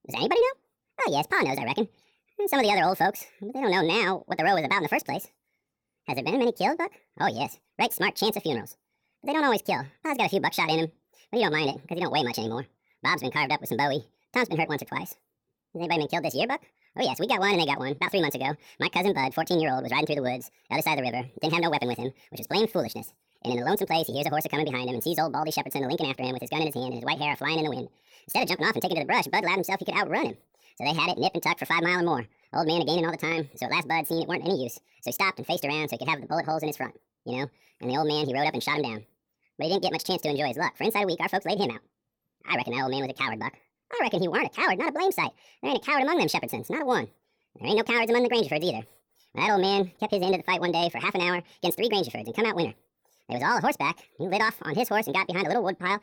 Does anybody know? Oh, yes, Pa knows, I reckon, and some of the other old folks, but they don't know now what the row was about in the first place. Has there been many killed, Buck? Oh, yes, right smart chance of funerals. But they don't always kill. Pa's got a few buckshot in him, but he don't mind it, because he don't weigh much anymore. Bob's been carved up with some Bowie. Tom's been hurt once or twice. Has anybody been killed this year, Buck? Oh yes, we got one and they got one. About three months ago, my cousin Bud, fourteen year old, was riding through the woods, the other side of the river. Didn't have no weapon with him, which was blame foolishness. And in a lonesome place, he hears a horse a coming behind him and sees old Baldy Shepherdson a linking after him with his gun in his hand and his white hair a flying in the wind. Instead of jumping off and taking to the brush, Bud allowed himself he could outrun him. So they had it nip and tuck for five mile or more, old man a gaining all the time. So at last Bud seen it were not any use, so he stopped and faced around so he could have the bullet holes in his front, you know, and the old man he rode up and shot him down. But he didn't get much chance to enjoy his luck, for inside a week our folks laid him out. I reckon that old man was a coward, Buck. I reckon he warn't a coward, not a blame sight. There ain't a coward among them Shepherdsons, not a one. There ain't no cowards among the Grangerfords either. Well, that old man kept his end of the fight one day for half an hour against three Grangerfords and come out winner. They was all a horseback. He lit off on his horse and got behind a little wood pile,